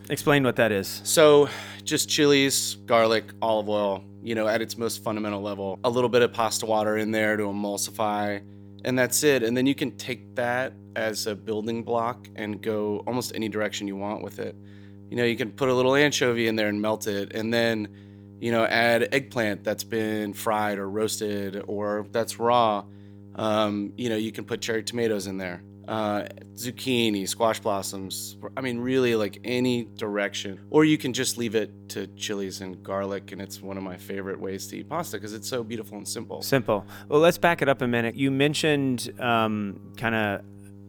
explain what that is so just chilies garlic olive oil you know at its most fundamental level a little bit of pasta water in there to emulsify and that's it and then you can take that as a building block and go almost any direction you want with it you know you can put a little anchovy in there and melt it and then you know add eggplant that's been fried or roasted or that's raw um, you know you can put cherry tomatoes in there uh, zucchini, squash blossoms, I mean, really like any direction. Or you can just leave it to chilies and garlic. And it's one of my favorite ways to eat pasta because it's so beautiful and simple. Simple. Well, let's back it up a minute. You mentioned um, kind of